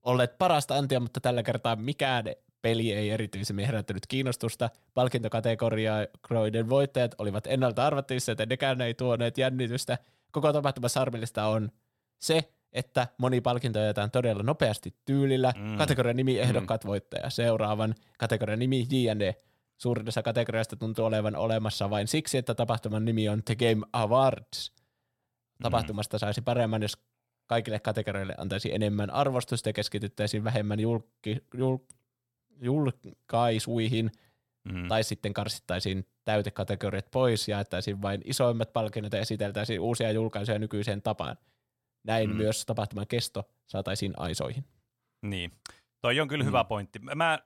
olleet parasta antia, mutta tällä kertaa mikään peli ei erityisemmin herättänyt kiinnostusta. Palkintokategoria voitteet voittajat olivat ennalta arvattuissa, että nekään ei tuoneet jännitystä. Koko tapahtumassa harmillista on se että moni palkintoja jätään todella nopeasti tyylillä. Mm. Kategorian nimiehdokkaat mm. voittaja seuraavan kategorian nimi J&E. Suurin kategoriasta tuntuu olevan olemassa vain siksi, että tapahtuman nimi on The Game Awards. Mm. Tapahtumasta saisi paremman, jos kaikille kategorioille antaisi enemmän arvostusta ja keskityttäisiin vähemmän julkaisuihin jul... jul... mm. tai sitten karsittaisiin täytekategoriat pois ja vain isoimmat ja esiteltäisiin uusia julkaisuja nykyiseen tapaan. Näin mm. myös tapahtuman kesto saataisiin aisoihin. Niin, toi on kyllä hyvä mm. pointti. Mä